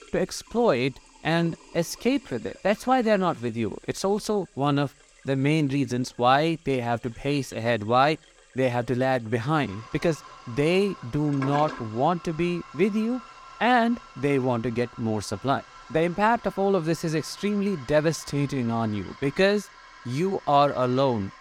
to exploit and escape with it. That's why they're not with you. It's also one of the main reasons why they have to pace ahead, why they have to lag behind, because they do not want to be with you and they want to get more supply. The impact of all of this is extremely devastating on you because you are alone,